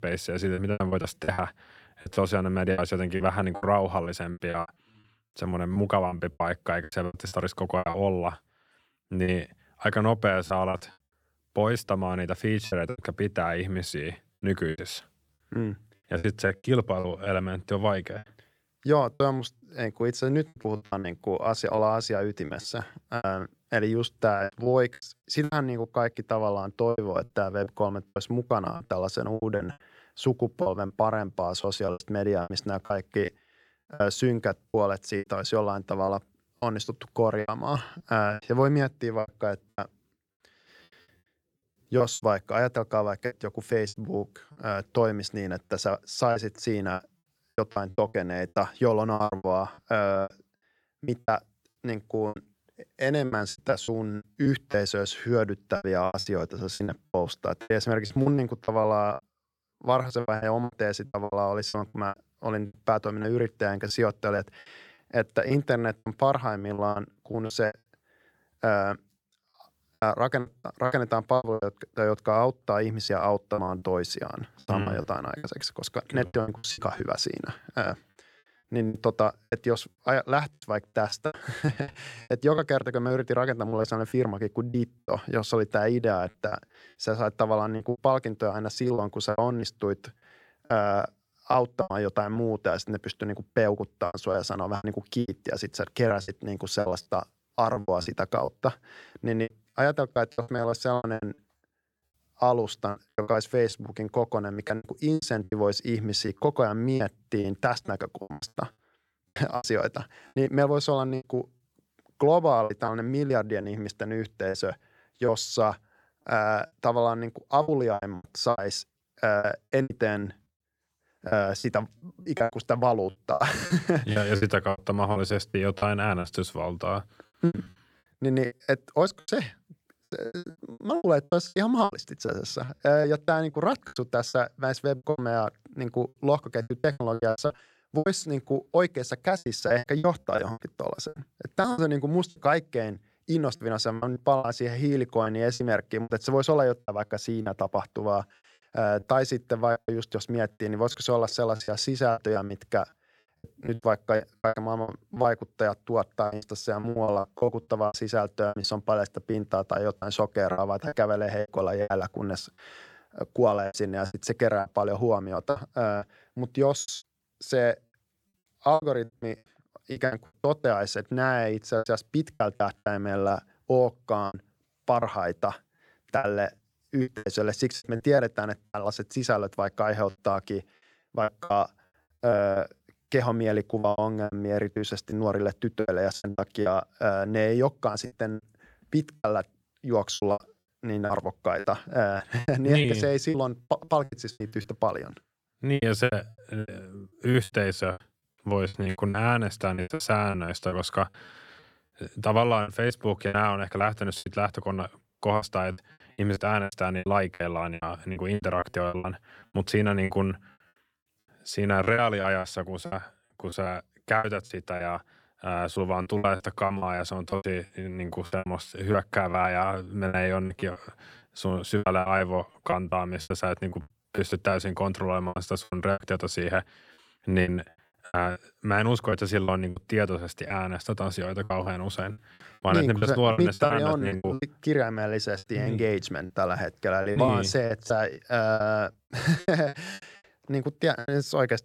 siitä, että mitä me voitaisiin tehdä, että sosiaalinen media olisi jotenkin vähän niin kuin rauhallisempi ja semmoinen mukavampi paikka, eikä se välttämättä tarvitsisi koko ajan olla, niin aika nopea alat poistamaan niitä featureita, mitkä pitää ihmisiä nykyisissä. Hmm. Ja sitten se kilpailuelementti on vaikea. Joo, toi on musta, ei, kun itse nyt me puhutaan niin kuin asia, asia ytimessä. Ö, eli just tämä, että voiks, sitähän niin kuin kaikki tavallaan toivoo, että tämä Web3 olisi mukanaan tällaisen uuden sukupolven parempaa sosiaalista mediaa, missä nämä kaikki ö, synkät puolet siitä olisi jollain tavalla onnistuttu korjaamaan. Ö, ja voi miettiä vaikka, että jos vaikka, ajatelkaa vaikka, että joku Facebook ö, toimisi niin, että sä saisit siinä jotain tokeneita, jolloin arvoa, ö, mitä niin kun, enemmän sitä sun yhteisössä hyödyttäviä asioita sä sinne postaat. Eli esimerkiksi mun niin tavallaan varhaisen vaiheen omateesi tavallaan oli silloin, kun mä olin päätoiminnan yrittäjä enkä että, että internet on parhaimmillaan, kun se – rakennetaan palveluja, jotka auttaa ihmisiä auttamaan toisiaan, samaan hmm. jotain aikaiseksi, koska netti on niin kuin sika hyvä siinä. Niin, niin tota, että jos lähtisi vaikka tästä, että joka kerta kun mä yritin rakentaa, mulla oli sellainen firmakin kuin Ditto, jossa oli tämä idea, että sä sait tavallaan niin kuin palkintoja aina silloin, kun sä onnistuit auttamaan jotain muuta, ja sitten ne pystyivät niin peukuttamaan sua ja sanoa vähän niin kiittiä, ja sitten sä keräsit niin sellaista arvoa sitä kautta, niin, niin – ajatelkaa, että jos meillä olisi sellainen alusta, joka olisi Facebookin kokonainen, mikä niin insentivoisi ihmisiä koko ajan miettiin tästä näkökulmasta asioita, niin meillä voisi olla niin kuin globaali miljardien ihmisten yhteisö, jossa ää, tavallaan niin kuin avuliaimmat sais ää, eniten ää, sitä ikään kuin sitä valuuttaa. Ja, ja sitä kautta mahdollisesti jotain äänestysvaltaa. Hmm. Niin että olisiko se, se? Mä luulen, että se olisi ihan mahdollista itse asiassa. Ja tämä ratkaisu tässä Vans Web3 ja niin kuin, lohkoketjuteknologiassa voisi niin oikeissa käsissä ehkä johtaa johonkin tuollaiseen. Tämä on se minusta niin kaikkein innostavin asia, mä nyt palaan siihen hiilikoinnin esimerkkiin, mutta että se voisi olla jotain vaikka siinä tapahtuvaa, tai sitten vaikka just jos miettii, niin voisiko se olla sellaisia sisältöjä, mitkä. Et nyt vaikka kaiken maailman vaikuttajat tuottaa Instassa ja muualla koukuttavaa sisältöä, missä on paljon sitä pintaa tai jotain sokeraa tai kävelee heikolla jäällä, kunnes kuolee sinne ja sitten se kerää paljon huomiota. Mutta jos se algoritmi ikään kuin toteaisi, että nämä ei itse asiassa pitkällä tähtäimellä olekaan parhaita tälle yhteisölle, siksi että me tiedetään, että tällaiset sisällöt vaikka aiheuttaakin vaikka ö, keho mielikuva ongelmia erityisesti nuorille tytöille ja sen takia ö, ne ei olekaan sitten pitkällä juoksulla niin arvokkaita, ö, niin, niin, Ehkä se ei silloin palkitsisi niitä yhtä paljon. Niin ja se yhteisö voisi niin kuin äänestää niissä säännöistä, koska tavallaan Facebook ja nämä on ehkä lähtenyt siitä lähtökohdasta, että ihmiset äänestää niin laikeillaan ja niin kuin interaktioillaan, mutta siinä niin kuin – siinä reaaliajassa, kun sä, kun sä käytät sitä ja ää, sulla vaan tulee sitä kamaa ja se on tosi niinku, semmoista hyökkäävää ja menee jonnekin sun syvälle aivokantaan, missä sä et niinku, pysty täysin kontrolloimaan sitä sun reaktiota siihen, niin ää, mä en usko, että sä silloin niinku, tietoisesti äänestät asioita kauhean usein, vaan niin että ne se äänet, on niinku... Kirjaimellisesti engagement mm. tällä hetkellä, eli niin. vaan se, että sä, öö... niin kuin